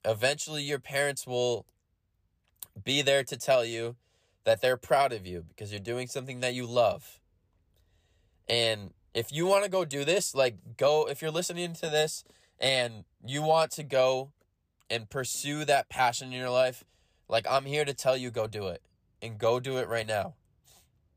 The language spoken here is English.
eventually your parents will be there to tell you that they're proud of you because you're doing something that you love. And if you want to go do this, like go if you're listening to this and you want to go and pursue that passion in your life, like I'm here to tell you go do it and go do it right now.